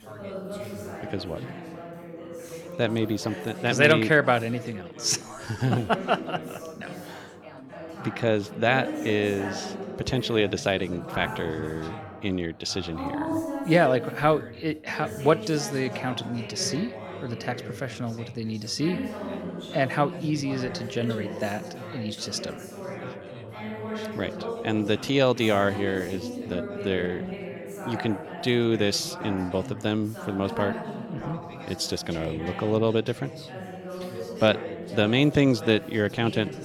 because what? That may be something that may, they don't care about anything else. no. Because that is potentially a deciding factor in your decision here. Yeah, like how it, how what does the accountant need to see or the tax professional what do they need to see and how easy is it to generate that in each system? Right. And the TLDR here is that they're, you can do this in both of them for the most part. Mm-hmm. It's just going to look a little bit different. But the main things that your accountant